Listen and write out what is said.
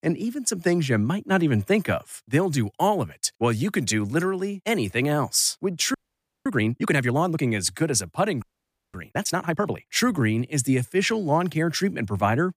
and even some things you might not even think of. They'll do all of it, while well, you can do literally anything else. With True Green, you can have your lawn looking as good as a putting green. That's not hyperbole. True Green is the official lawn care treatment provider